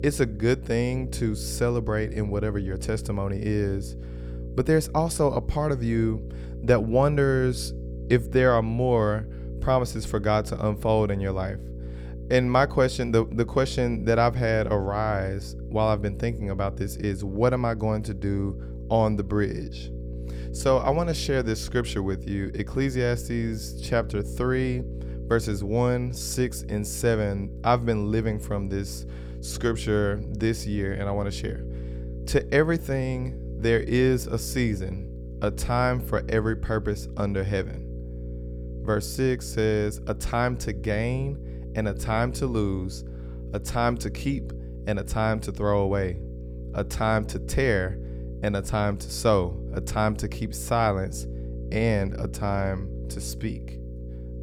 It's a good thing to celebrate in whatever your testimony is, but there's also a part of you that wonders if there are more promises for God to unfold in your life. And my question, the, the question that I've had arise while I've been thinking about this is what am I going to do on the bridge? So, I want to share this scripture with you, Ecclesiastes chapter 3, verses 1, 6, and 7. I've been living from this scripture this year, and I want to share. To everything, there is a season, a time for every purpose under heaven. Verse 6 says, A time to gain and a time to lose, a time to keep and a time to throw away, a time to tear. And a time to sow, a time to keep silence, and a time to speak.